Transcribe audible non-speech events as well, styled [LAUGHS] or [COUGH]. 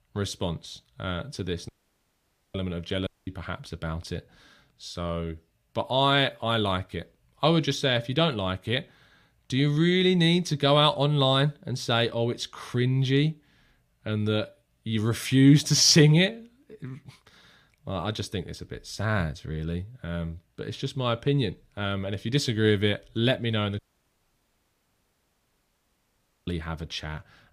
response uh, to this and element of jealousy perhaps about it so but i i like it i would just say if you don't like it do you really need to go out online and say oh it's cringy and that you refuse to sing it [LAUGHS] I just think it's a bit sad really. Um, but it's just my opinion. Um and if you disagree with it, let me know in the happily have a chat